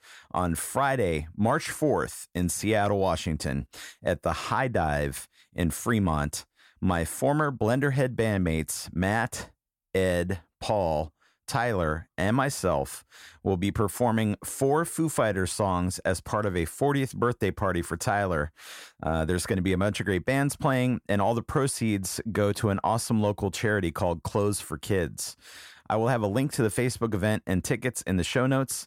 On Friday, March 4th in Seattle, Washington, at the High Dive in Fremont, my former Blenderhead bandmates, Matt, Ed, Paul, Tyler and myself will be performing four Foo Fighters songs as part of a 40th birthday party for Tyler. Uh, there's going to be a bunch of great bands playing, and all the proceeds go to an awesome local charity called Clothes for Kids. I will have a link to the Facebook event and tickets in the show notes.